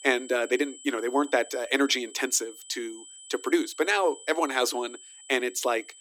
and uh, they didn't you know they weren't that uh, energy intensive to to produce but now everyone has one and it's like